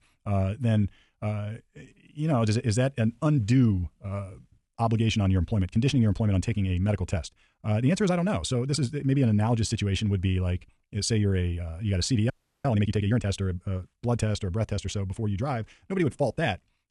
Uh, then, uh, you know, does it, is that an undue uh, obligation on your employment, conditioning your employment on taking a medical test? Uh, the answer is I don't know. So this is maybe an analogous situation would be like, say you're a uh, you got a CDL and they make you take a urine test or a, a blood test or a breath test or so before you drive. Nobody would fault that.